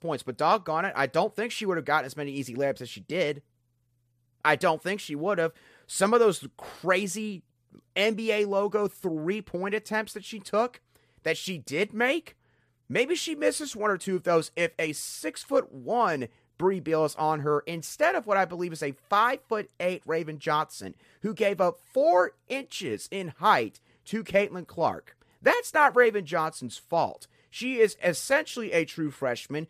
but doggone it, I don't think she would have gotten as many easy laps as she did. I don't think she would have. Some of those crazy NBA logo three-point attempts that she took, that she did make, maybe she misses one or two of those if a six foot one bree is on her instead of what i believe is a 5'8 raven johnson who gave up 4 inches in height to caitlin clark that's not raven johnson's fault she is essentially a true freshman